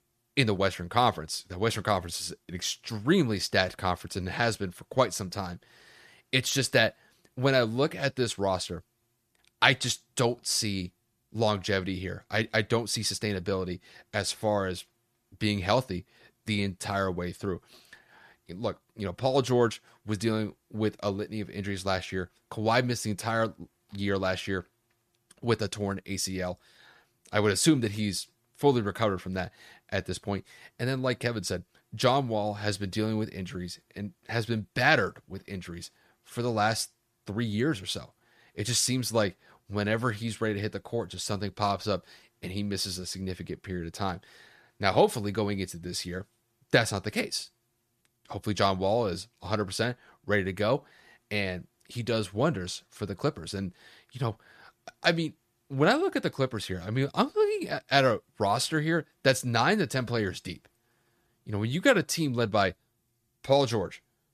in the western conference the western conference is an extremely stacked conference and it has been for quite some time it's just that when i look at this roster i just don't see longevity here i, I don't see sustainability as far as being healthy the entire way through look you know paul george was dealing with a litany of injuries last year. Kawhi missed the entire year last year with a torn ACL. I would assume that he's fully recovered from that at this point. And then, like Kevin said, John Wall has been dealing with injuries and has been battered with injuries for the last three years or so. It just seems like whenever he's ready to hit the court, just something pops up and he misses a significant period of time. Now, hopefully, going into this year, that's not the case hopefully John Wall is 100% ready to go and he does wonders for the clippers and you know i mean when i look at the clippers here i mean i'm looking at a roster here that's 9 to 10 players deep you know when you got a team led by Paul George